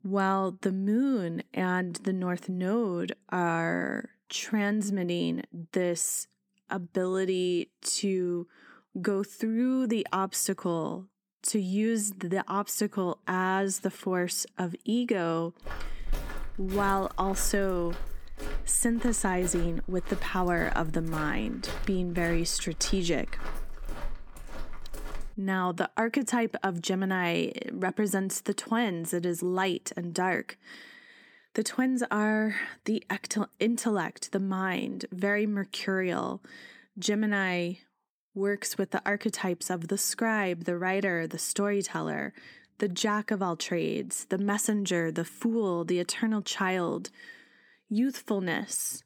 While the moon and the north node are transmitting this ability to go through the obstacle, to use the obstacle as the force of ego while also synthesizing with the power of the mind, being very strategic. Now, the archetype of Gemini represents the twins it is light and dark. The twins are the intellect, the mind, very mercurial. Gemini works with the archetypes of the scribe, the writer, the storyteller. The jack of all trades, the messenger, the fool, the eternal child, youthfulness,